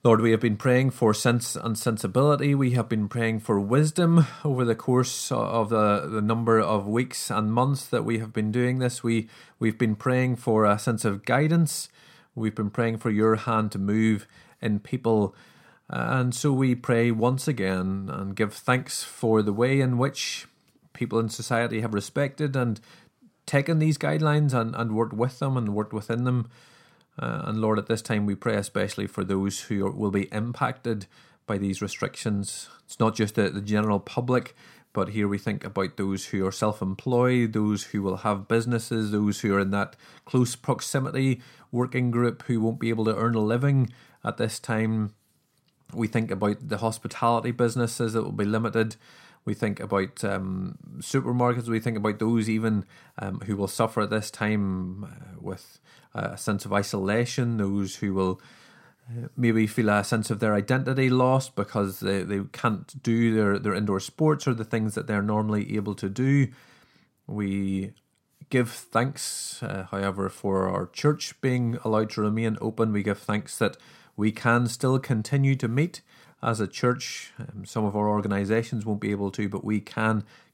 Lord, we have been praying for sense and sensibility. We have been praying for wisdom over the course of the, the number of weeks and months that we have been doing this. We we've been praying for a sense of guidance, we've been praying for your hand to move in people, and so we pray once again and give thanks for the way in which people in society have respected and taken these guidelines and, and worked with them and worked within them. Uh, and Lord, at this time we pray especially for those who are, will be impacted by these restrictions. It's not just the, the general public, but here we think about those who are self employed, those who will have businesses, those who are in that close proximity working group who won't be able to earn a living at this time. We think about the hospitality businesses that will be limited. We think about um, supermarkets, we think about those even um, who will suffer at this time uh, with a sense of isolation, those who will uh, maybe feel a sense of their identity lost because they they can't do their, their indoor sports or the things that they're normally able to do. We give thanks, uh, however, for our church being allowed to remain open. We give thanks that we can still continue to meet as a church, um, some of our organisations won't be able to, but we can